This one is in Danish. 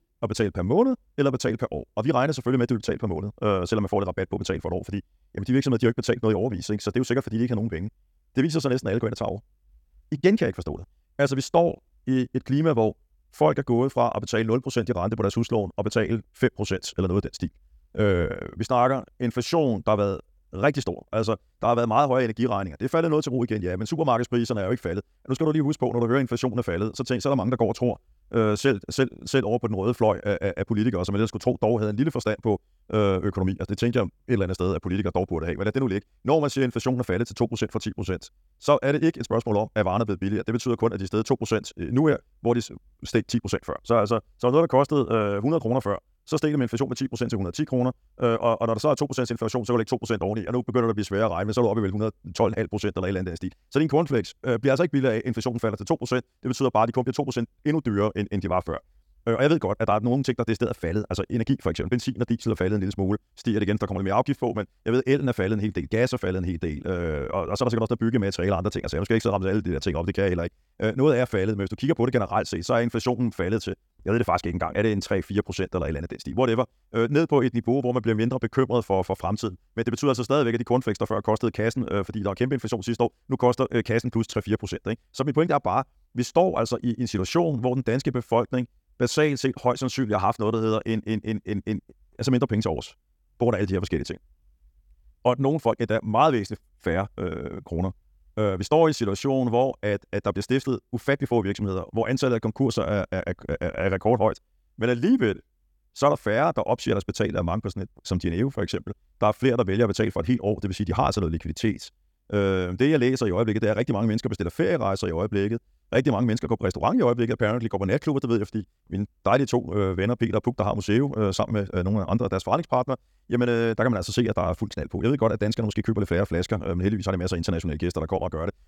at betale per måned eller betale per år. Og vi regnede selvfølgelig med, at de ville betale per måned selvom man får lidt rabat på at betale for et år fordi Jamen, de virksomheder de har ikke betalt noget i overvisning, så det er jo sikkert, fordi de ikke har nogen penge. Det viser sig så næsten, at alle går ind og tager over. Igen kan jeg ikke forstå det. Altså, vi står i et klima, hvor folk er gået fra at betale 0% i rente på deres huslån og betale 5% eller noget af den stig. Øh, vi snakker. Inflation, der har været rigtig stor. Altså, der har været meget høje energiregninger. Det er faldet noget til ro igen, ja, men supermarkedspriserne er jo ikke faldet nu skal du lige huske på, når du hører, at inflationen er faldet, så, tænks, så er der mange, der går og tror, øh, selv, selv, selv over på den røde fløj af, af, af politikere, som ellers kunne tro, dog havde en lille forstand på øh, økonomi. Altså, det tænker jeg et eller andet sted, at politikere dog burde have. Men lad det nu ligge. Når man siger, at inflationen er faldet til 2% fra 10%, så er det ikke et spørgsmål om, at varerne er blevet billigere. Det betyder kun, at de er stedet 2% nu her, hvor de steg 10% før. Så altså så er der noget, der kostede øh, 100 kroner før, så steg det med inflation med 10% til 110 kroner, øh, og, og, når der så er 2% inflation, så går det ikke 2% oveni, og nu begynder det at blive sværere at regne, men så er du oppe i vel 112,5% eller et eller andet den stil. Så din cornflakes øh, bliver altså ikke billigere af, inflationen falder til 2%, det betyder bare, at de kun bliver 2% endnu dyrere, end, end de var før. Øh, og jeg ved godt, at der er nogle ting, der det sted er faldet. Altså energi for eksempel. Benzin og diesel er faldet en lille smule stiger det igen, der kommer lidt mere afgift på, men jeg ved, elen er faldet en hel del, gas er faldet en hel del, øh, og, og, så er der sikkert også at bygge med at og andre ting. Altså, jeg nu skal jeg ikke sidde og alle de der ting op, det kan jeg heller ikke. Øh, noget er faldet, men hvis du kigger på det generelt set, så er inflationen faldet til, jeg ved det faktisk ikke engang, er det en 3-4 procent eller et eller andet den stil, whatever. Øh, ned på et niveau, hvor man bliver mindre bekymret for, for fremtiden. Men det betyder altså stadigvæk at de cornflakes der før kostede kassen, øh, fordi der var kæmpe inflation sidste år, nu koster øh, kassen plus 3-4%, procent. Så mit pointe er bare, at vi står altså i en situation, hvor den danske befolkning basalt set højst sandsynligt har haft noget der hedder en en en en en altså mindre penge til overs. bor der alle de her forskellige ting. Og nogle folk er da meget væsentligt færre øh, kroner vi står i en situation, hvor at, at der bliver stiftet ufattelig få virksomheder, hvor antallet af konkurser er er, er, er, er, rekordhøjt. Men alligevel, så er der færre, der opsiger deres betalte af mange procent, som Geneve for eksempel. Der er flere, der vælger at betale for et helt år, det vil sige, at de har altså noget likviditet. det, jeg læser i øjeblikket, det er, at rigtig mange mennesker bestiller ferierejser i øjeblikket, Rigtig mange mennesker går på restaurant i øjeblikket, apparently går på natklubber, det ved jeg, fordi mine dejlige to øh, venner, Peter og Puk, der har museet øh, sammen med øh, nogle af andre af deres forretningspartnere, jamen øh, der kan man altså se, at der er fuldt knald på. Jeg ved godt, at danskerne måske køber lidt flere flasker, øh, men heldigvis har de masser af internationale gæster, der går og gør det.